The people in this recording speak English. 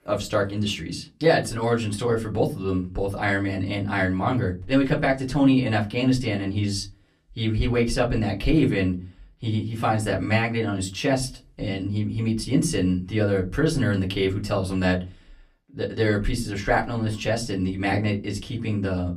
of Stark Industries. Yeah, it's an origin story for both of them, both Iron Man and Iron Monger. Then we cut back to Tony in Afghanistan and he's he he wakes up in that cave and. He, he finds that magnet on his chest and he, he meets Yinsen, the other prisoner in the cave, who tells him that th- there are pieces of shrapnel in his chest and the magnet is keeping the